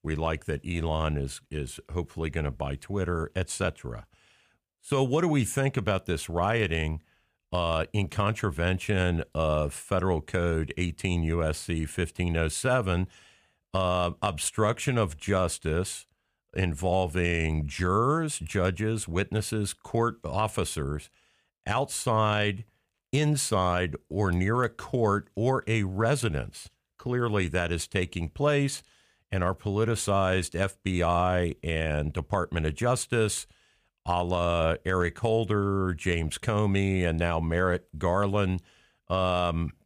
We like that Elon is is hopefully going to buy Twitter, et cetera. So what do we think about this rioting uh, in contravention of federal code 18 USC 1507 uh, obstruction of justice? Involving jurors, judges, witnesses, court officers outside, inside, or near a court or a residence. Clearly, that is taking place, and our politicized FBI and Department of Justice, a la Eric Holder, James Comey, and now Merritt Garland, um,